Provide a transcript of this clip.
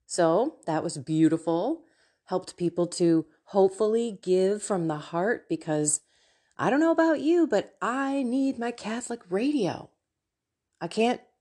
So that was beautiful. Helped people to hopefully give from the heart because I don't know about you, but I need my Catholic radio. I can't